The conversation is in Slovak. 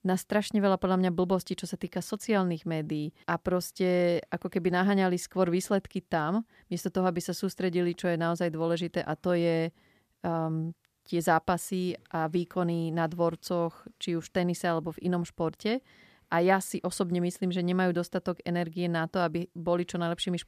na strašne veľa podľa mňa blbostí, čo sa týka sociálnych médií a proste ako keby naháňali skôr výsledky tam, miesto toho, aby sa sústredili, čo je naozaj dôležité a to je... Um, tie zápasy a výkony na dvorcoch, či už v tenise alebo v inom športe. A ja si osobne myslím, že nemajú dostatok energie na to, aby boli čo najlepšími